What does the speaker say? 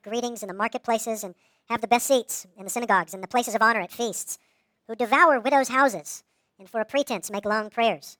greetings in the marketplaces and have the best seats in the synagogues and the places of honor at feasts, who devour widows' houses and for a pretense make long prayers,